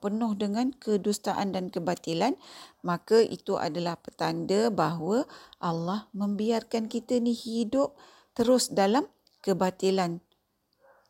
dengan kedustaan dan kebatilan maka itu adalah petanda bahawa Allah membiarkan kita ni hidup terus dalam kebatilan